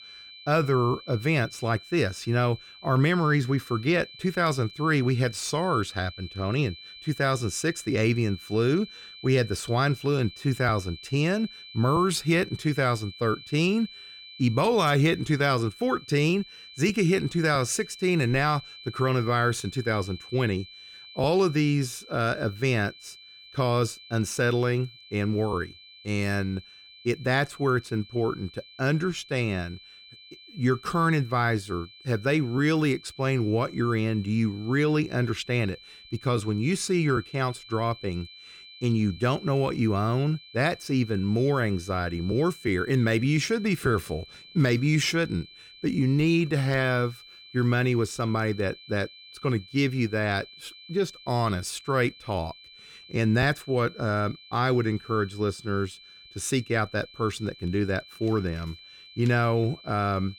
Other events like this, you know, our memories we forget. Two thousand three, we had SARS happen. Tony in two thousand six, the avian flu. We had the swine flu in two thousand ten. MERS hit in two thousand thirteen. Ebola hit in two thousand fourteen. Zika hit in two thousand sixteen, and now the coronavirus in two thousand twenty. All of these uh, events cause unsettling and worry, and it that's where it's important to understand your current advisor have they really explained what you're in do you really understand it because when you see your accounts dropping and you don't know what you own that's even more anxiety more fear and maybe you should be fearful maybe you shouldn't but you need to have your money with somebody that that's going to give you that just honest straight talk and that's what um, I would encourage listeners to seek out that person that can do that for them you know um,